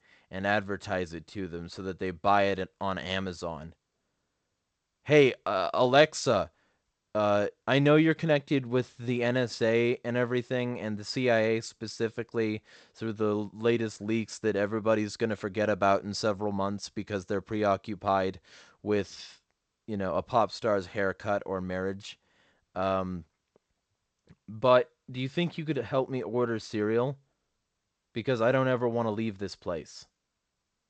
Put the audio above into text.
and advertise it to them so that they buy it on Amazon hey uh, alexa uh, i know you're connected with the nsa and everything and the cia specifically through the latest leaks that everybody's going to forget about in several months because they're preoccupied with you know a pop star's haircut or marriage um, but do you think you could help me order cereal because i don't ever want to leave this place